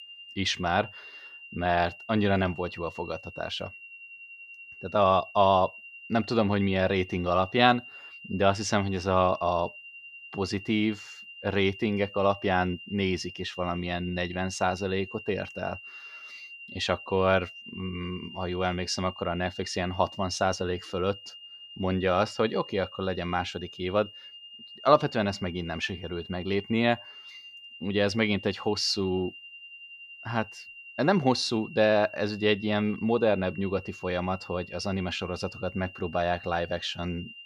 is már, mert annyira nem volt jó a fogadhatása. Tehát a, a nem tudom, hogy milyen rating alapján, de azt hiszem, hogy ez a, a pozitív ratingek alapján nézik is valamilyen 40%-ot ért el. És akkor, ha jól emlékszem, akkor a Netflix ilyen 60% fölött mondja azt, hogy oké, okay, akkor legyen második évad. Alapvetően ezt megint nem sikerült meglépnie. Ugye ez megint egy hosszú, hát nem hosszú, de ez ugye egy ilyen modernebb nyugati folyamat, hogy az anime sorozatokat megpróbálják live action